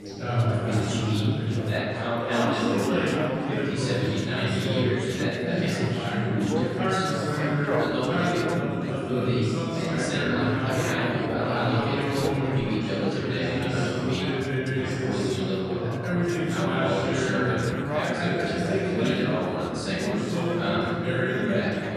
oh absolutely nothing honestly like i think devin booker's just kind of sick of it he's just kind of tired tired of the slander tired of the of, of the, the sun slander and how you know how they go and approach their business on a day-to-day basis um, everything from last year I, I, I just think like people are so quick to bury them